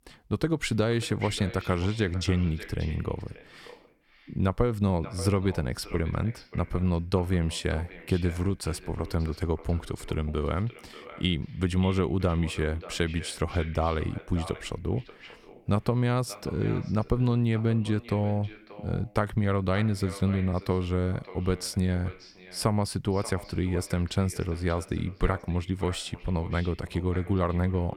Do tego przydaje się właśnie taka rzecz jak dziennik treningowy. Na pewno zrobię ten eksperyment, na pewno dowiem się, kiedy wrócę z powrotem do tego punktu, w którym byłem, i być może uda mi się przebić trochę dalej i pójść do przodu. Natomiast na pewno nie będzie to tak miarodajne ze względu na to, że obecnie. Sama sytuacja, w której jestem częste rozjazdy i brak możliwości ponownego takiego regularnego